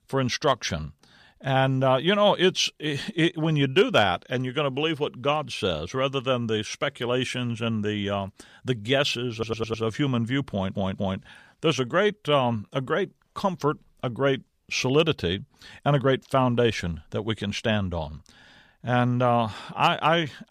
for instruction. And uh, you know, it's it, it, when you do that and you're going to believe what God says rather than the speculations and the uh, the guesses of human viewpoint, there's a great, um, a great comfort, a great solidity and a great foundation that we can stand on and uh, I,